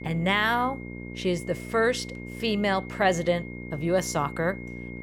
And now she is the first female president of US soccer.